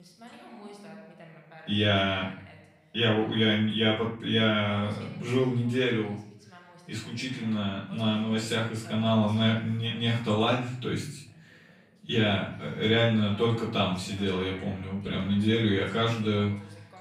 Я я я я, я-, я-, я- жил неделю исключительно на новостях из канала Нехта ne- Лайф, ne- ne- ne- ne- то есть я реально только там сидел, я помню, прям неделю, я каждую,